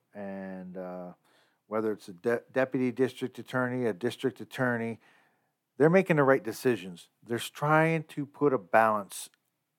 and uh whether it's a de- deputy district attorney, a district attorney, they're making the right decisions. They're trying to put a